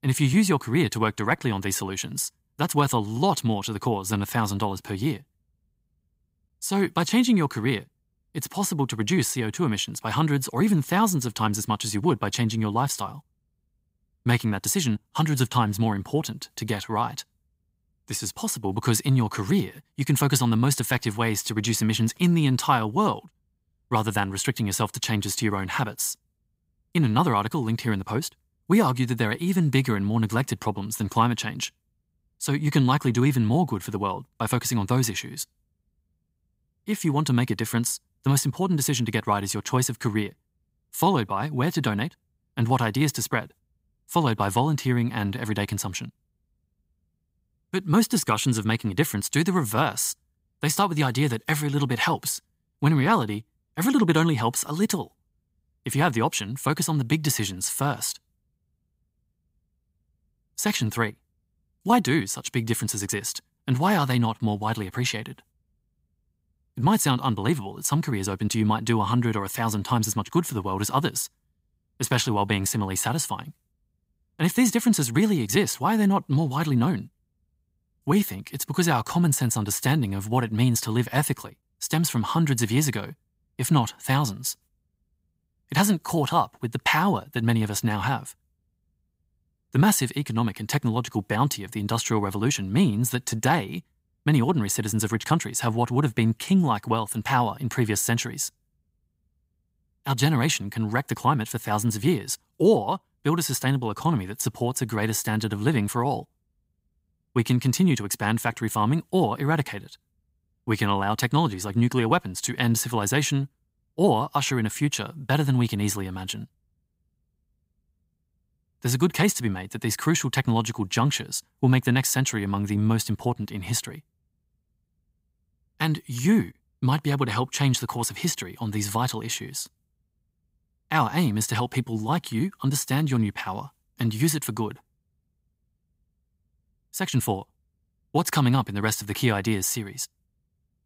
And if you use your career to work directly on these solutions, that's worth a lot more to the cause than $1,000 per year. So, by changing your career, it's possible to reduce CO2 emissions by hundreds or even thousands of times as much as you would by changing your lifestyle, making that decision hundreds of times more important to get right. This is possible because in your career, you can focus on the most effective ways to reduce emissions in the entire world, rather than restricting yourself to changes to your own habits. In another article linked here in the post, we argue that there are even bigger and more neglected problems than climate change. So you can likely do even more good for the world by focusing on those issues. If you want to make a difference, the most important decision to get right is your choice of career, followed by where to donate and what ideas to spread, followed by volunteering and everyday consumption. But most discussions of making a difference do the reverse. They start with the idea that every little bit helps, when in reality, every little bit only helps a little. If you have the option, focus on the big decisions first. Section three Why do such big differences exist, and why are they not more widely appreciated? It might sound unbelievable that some careers open to you might do a hundred or a thousand times as much good for the world as others, especially while being similarly satisfying. And if these differences really exist, why are they not more widely known? We think it's because our common sense understanding of what it means to live ethically stems from hundreds of years ago, if not thousands. It hasn't caught up with the power that many of us now have. The massive economic and technological bounty of the industrial revolution means that today, Many ordinary citizens of rich countries have what would have been king like wealth and power in previous centuries. Our generation can wreck the climate for thousands of years or build a sustainable economy that supports a greater standard of living for all. We can continue to expand factory farming or eradicate it. We can allow technologies like nuclear weapons to end civilization or usher in a future better than we can easily imagine. There's a good case to be made that these crucial technological junctures will make the next century among the most important in history. And you might be able to help change the course of history on these vital issues. Our aim is to help people like you understand your new power and use it for good. Section 4. What's coming up in the rest of the Key Ideas series?